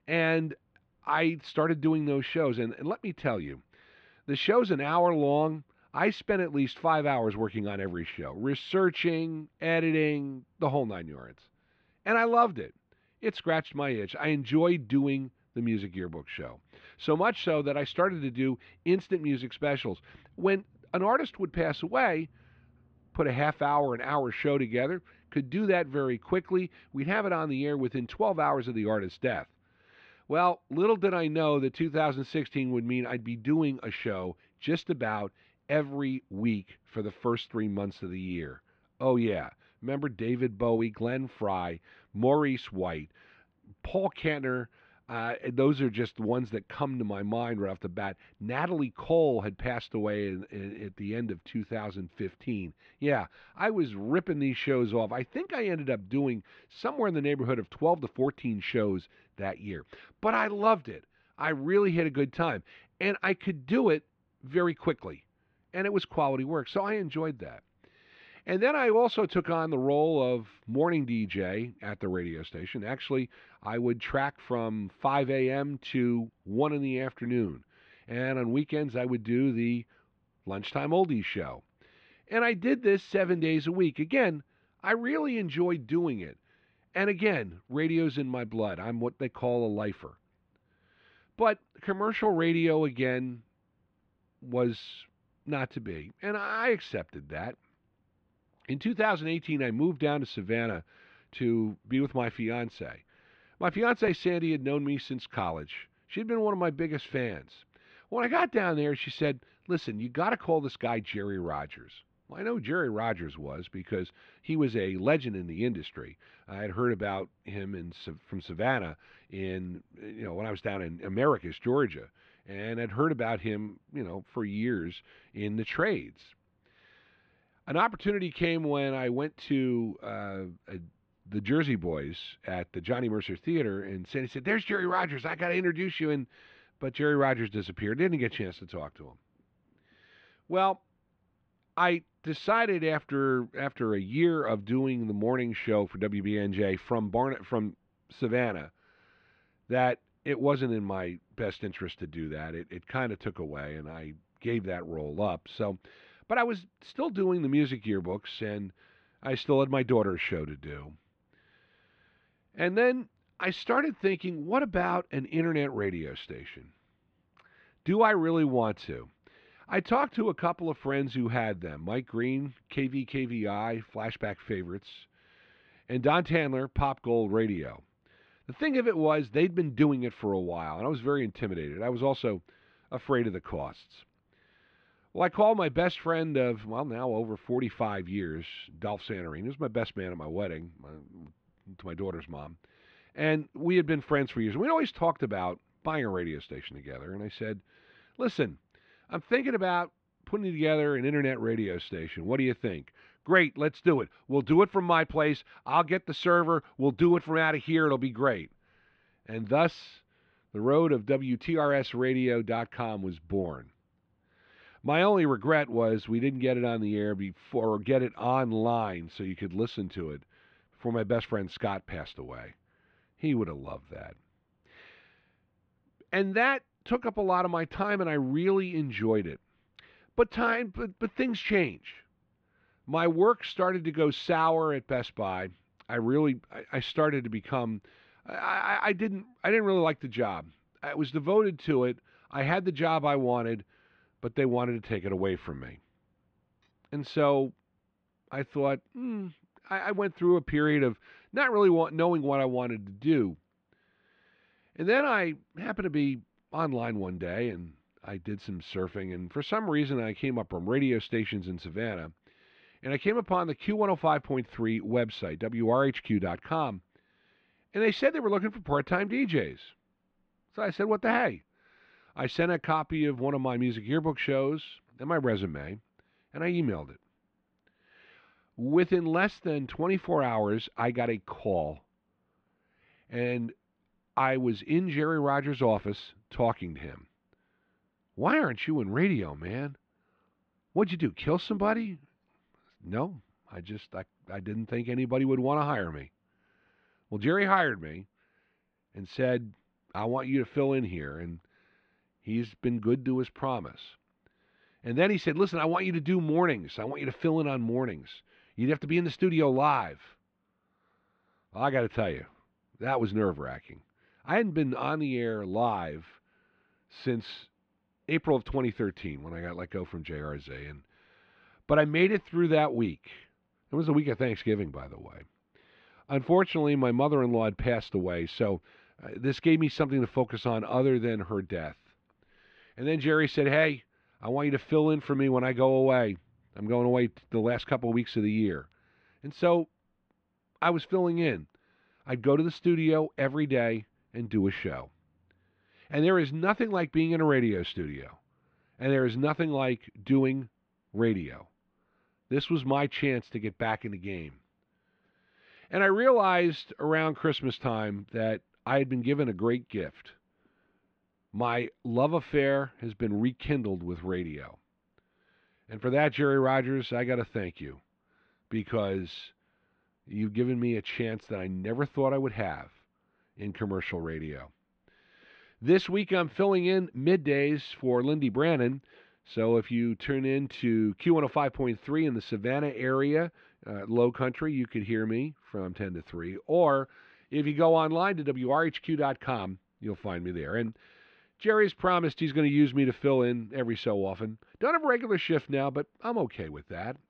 and I started doing those shows. And, and let me tell you, the show's an hour long. I spent at least five hours working on every show, researching, editing, the whole nine yards. And I loved it. It scratched my itch. I enjoyed doing the music yearbook show. So much so that I started to do instant music specials. When an artist would pass away, Put a half hour an hour show together could do that very quickly we 'd have it on the air within twelve hours of the artist 's death. Well, little did I know that two thousand and sixteen would mean i 'd be doing a show just about every week for the first three months of the year. Oh yeah, remember David Bowie, Glenn Fry, Maurice White, Paul Kentner. Uh, those are just the ones that come to my mind right off the bat natalie cole had passed away in, in, at the end of 2015 yeah i was ripping these shows off i think i ended up doing somewhere in the neighborhood of 12 to 14 shows that year but i loved it i really had a good time and i could do it very quickly and it was quality work so i enjoyed that and then I also took on the role of morning DJ at the radio station. Actually, I would track from 5 a.m. to 1 in the afternoon. And on weekends, I would do the Lunchtime Oldies show. And I did this seven days a week. Again, I really enjoyed doing it. And again, radio's in my blood. I'm what they call a lifer. But commercial radio, again, was not to be. And I accepted that. In 2018 I moved down to Savannah to be with my fiance. My fiance Sandy had known me since college. She'd been one of my biggest fans. When I got down there she said, "Listen, you got to call this guy Jerry Rogers." Well, I know who Jerry Rogers was because he was a legend in the industry. I had heard about him in, from Savannah in, you know, when I was down in America's Georgia and I'd heard about him, you know, for years in the trades. An opportunity came when I went to uh, uh, the Jersey Boys at the Johnny Mercer Theater, and said, "There's Jerry Rogers. I got to introduce you." And but Jerry Rogers disappeared. Didn't get a chance to talk to him. Well, I decided after after a year of doing the morning show for WBNJ from Barnett from Savannah that it wasn't in my best interest to do that. it, it kind of took away, and I. Gave that role up. so But I was still doing the music yearbooks and I still had my daughter's show to do. And then I started thinking, what about an internet radio station? Do I really want to? I talked to a couple of friends who had them Mike Green, KVKVI, Flashback Favorites, and Don Tandler, Pop Gold Radio. The thing of it was, they'd been doing it for a while and I was very intimidated. I was also afraid of the costs. Well, I called my best friend of, well, now over 45 years, Dolph Santorini. He was my best man at my wedding my, to my daughter's mom. And we had been friends for years. We'd always talked about buying a radio station together. And I said, Listen, I'm thinking about putting together an internet radio station. What do you think? Great, let's do it. We'll do it from my place. I'll get the server. We'll do it from out of here. It'll be great. And thus, the road of WTRSradio.com was born my only regret was we didn't get it on the air before or get it online so you could listen to it before my best friend scott passed away he would have loved that. and that took up a lot of my time and i really enjoyed it but time but, but things change my work started to go sour at best buy i really i, I started to become I, I i didn't i didn't really like the job i was devoted to it i had the job i wanted. But they wanted to take it away from me. And so I thought, hmm, I went through a period of not really want, knowing what I wanted to do. And then I happened to be online one day and I did some surfing. And for some reason, I came up from radio stations in Savannah and I came upon the Q105.3 website, wrhq.com. And they said they were looking for part time DJs. So I said, what the heck? I sent a copy of one of my music yearbook shows and my resume, and I emailed it. Within less than 24 hours, I got a call, and I was in Jerry Rogers' office talking to him. Why aren't you in radio, man? What'd you do? Kill somebody? I said, no, I just I I didn't think anybody would want to hire me. Well, Jerry hired me, and said, "I want you to fill in here and." He's been good to his promise, and then he said, "Listen, I want you to do mornings. I want you to fill in on mornings. You'd have to be in the studio live." Well, I got to tell you, that was nerve-wracking. I hadn't been on the air live since April of 2013, when I got let go from J.R.Z. and, but I made it through that week. It was a week of Thanksgiving, by the way. Unfortunately, my mother-in-law had passed away, so this gave me something to focus on other than her death. And then Jerry said, Hey, I want you to fill in for me when I go away. I'm going away the last couple of weeks of the year. And so I was filling in. I'd go to the studio every day and do a show. And there is nothing like being in a radio studio, and there is nothing like doing radio. This was my chance to get back in the game. And I realized around Christmas time that I had been given a great gift my love affair has been rekindled with radio and for that jerry Rogers, i got to thank you because you've given me a chance that i never thought i would have in commercial radio this week i'm filling in middays for lindy brannon so if you turn into q105.3 in the savannah area uh, low country you could hear me from 10 to 3 or if you go online to wrhq.com you'll find me there and Jerry's promised he's going to use me to fill in every so often. Don't have a regular shift now, but I'm okay with that.